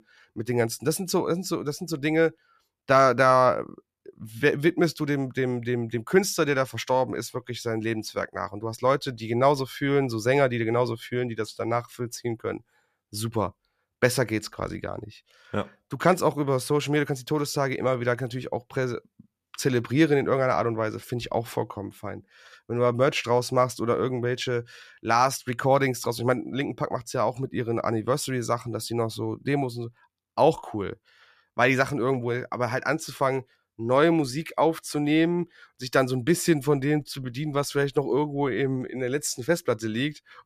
Mit den ganzen. Das sind so, das sind so, das sind so Dinge, da, da w- widmest du dem, dem, dem, dem Künstler, der da verstorben ist, wirklich sein Lebenswerk nach. Und du hast Leute, die genauso fühlen, so Sänger, die dir genauso fühlen, die das danach nachvollziehen können. Super. Besser geht's quasi gar nicht. Ja. Du kannst auch über Social Media, du kannst die Todestage immer wieder natürlich auch präsentieren zelebrieren in irgendeiner Art und Weise finde ich auch vollkommen fein. Wenn du mal Merch draus machst oder irgendwelche Last Recordings draus, machst. ich meine Linken macht macht's ja auch mit ihren Anniversary Sachen, dass sie noch so Demos und so. auch cool, weil die Sachen irgendwo aber halt anzufangen neue Musik aufzunehmen, sich dann so ein bisschen von dem zu bedienen, was vielleicht noch irgendwo im in der letzten Festplatte liegt